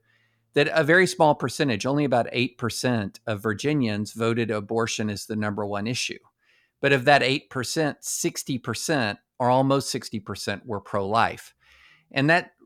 that a very small percentage, only about 8% of Virginians, voted abortion as the number one issue. But of that 8%, 60% or almost 60% were pro life. And that